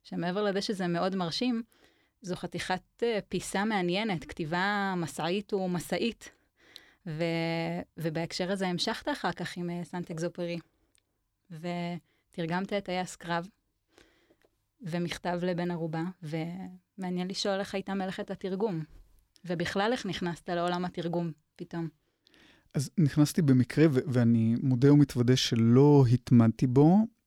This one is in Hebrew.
שמעבר לזה שזה מאוד מרשים, זו חתיכת פיסה מעניינת, כתיבה משאית ומשאית. ובהקשר הזה המשכת אחר כך עם סנטק זופרי, ותרגמת את טייס קרב, ומכתב לבן ערובה, ומעניין לי שאול איך הייתה מלאכת התרגום, ובכלל איך נכנסת לעולם התרגום פתאום. אז נכנסתי במקרה, ו- ואני מודה ומתוודה שלא התמדתי בו.